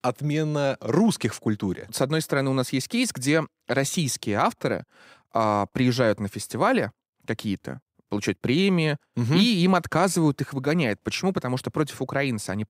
отмена русских в культуре. С одной стороны, у нас есть кейс, где российские авторы а, приезжают на фестивале какие-то получают премии, угу. и им отказывают, их выгоняют. Почему? Потому что против украинцев Они